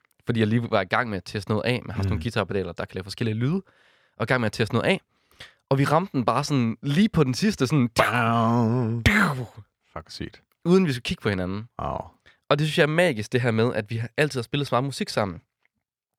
fordi jeg lige var i gang med at teste noget af. Man har sådan nogle gitarpedaler, der kan lave forskellige lyde. Og i gang med at teste noget af. Og vi ramte den bare sådan lige på den sidste. Fuck sit. Uden vi skulle kigge på hinanden. Og det, synes jeg, er magisk, det her med, at vi har altid har spillet så meget musik sammen